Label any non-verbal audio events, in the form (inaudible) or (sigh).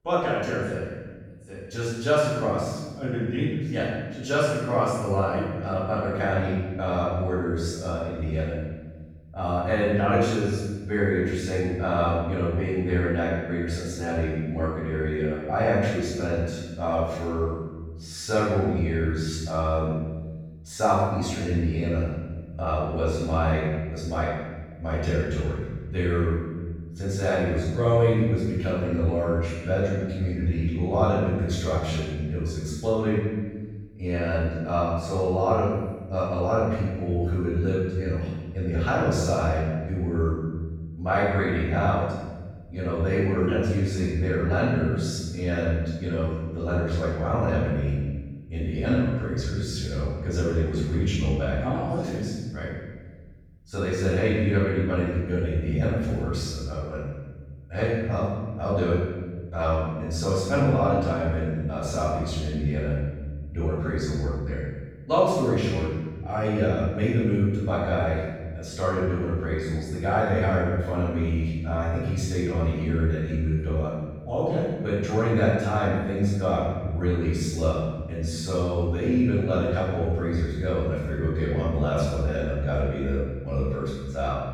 Buckeye territory. It's it just just across that might have been dangerous yeah just That's across it. the line uh butler (laughs) county uh borders uh indiana uh and Doubt. which is very interesting um you know being there in that greater cincinnati market area i actually spent uh for several years uh southeastern indiana uh was my was my my territory there Cincinnati was growing; it was becoming a large bedroom community. A lot of new construction; it was exploding, and uh, so a lot of uh, a lot of people who had lived in Ohio, in the Ohio side who were migrating out, you know, they were yes. using their lenders, and you know, the lenders like, well, I don't have any Indiana appraisers, you know, because everything was regional back in those days, right? So they said, Hey, do you have anybody that can go to Indiana for us? And I went, Hey, I'll, I'll do it. Um, and so I spent a lot of time in uh, Southeastern Indiana doing appraisal work there. Long story short, I uh, made the move to Buckeye, started doing appraisals. The guy they hired in front of me, uh, I think he stayed on a year and then he moved on. Okay. But during that time, things got really slow. And so they even let a couple of appraisers go. And I figured, okay, one well, last one in. I've got to be the, one of the first ones out